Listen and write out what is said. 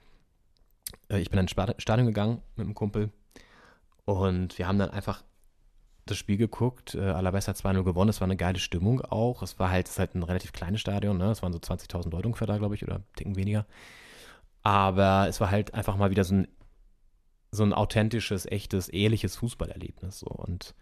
ich bin dann ins Stadion gegangen mit dem Kumpel. Und wir haben dann einfach das Spiel geguckt, hat äh, 2-0 gewonnen, es war eine geile Stimmung auch, es war halt, das ist halt ein relativ kleines Stadion, ne, es waren so 20.000 Leute ungefähr da, glaube ich, oder ein Ticken weniger. Aber es war halt einfach mal wieder so ein, so ein authentisches, echtes, ehrliches Fußballerlebnis so. und